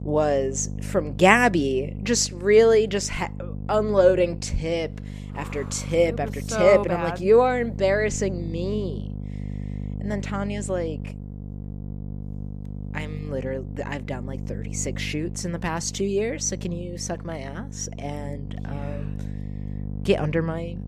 was from Gabby just really just ha- unloading tip after tip it after tip, so and bad. I'm like, you are embarrassing me. And then Tanya's like. I'm literally, I've done like 36 shoots in the past two years. So, can you suck my ass and yeah. uh, get under my